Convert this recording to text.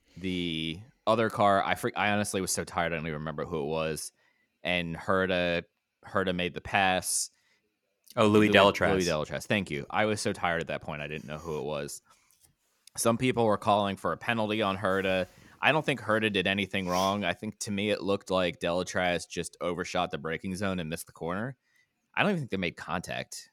the other car, I freak, I honestly was so tired I don't even remember who it was, and herda Herta made the pass. Oh, Louis Deltras! Louis Deltras, thank you. I was so tired at that point; I didn't know who it was. Some people were calling for a penalty on Herda. I don't think Herda did anything wrong. I think to me, it looked like Deltras just overshot the braking zone and missed the corner. I don't even think they made contact.